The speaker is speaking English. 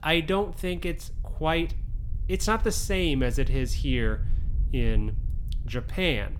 i don't think it's quite it's not the same as it is here in japan